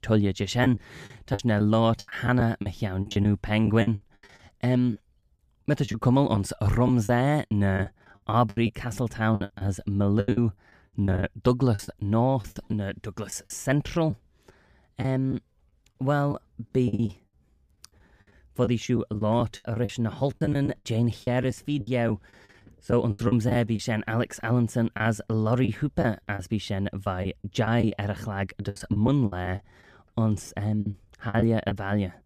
tolya lord Hannah hannahme genu penguin met de schu ons rumseer naar Arbury Castletown as Malou, naar Douglas North, naar Douglas Central. En um, wel, be bi... voor de a lot Rishna Holtenen, Jane Hieris video. So ons rumse be zijn Alex Allensen as Laurie Hooper, as wie zijn wij Jai erachlag dus munleer, ons hem um, Evalja. ervalje.